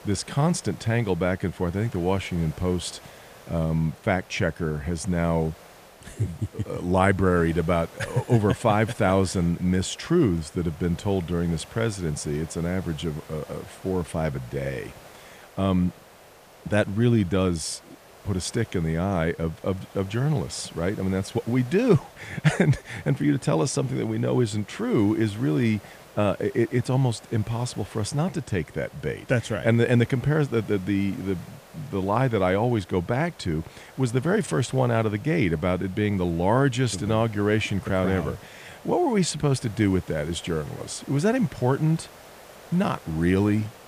This constant tangle back and forth. I think the Washington Post um, fact checker has now uh, libraried about uh, over 5,000 mistruths that have been told during this presidency. It's an average of uh, four or five a day. Um, that really does put a stick in the eye of, of, of journalists right i mean that's what we do and, and for you to tell us something that we know isn't true is really uh, it, it's almost impossible for us not to take that bait that's right and the, and the comparison the, the, the, the, the lie that i always go back to was the very first one out of the gate about it being the largest the, inauguration the crowd, the crowd ever what were we supposed to do with that as journalists was that important not really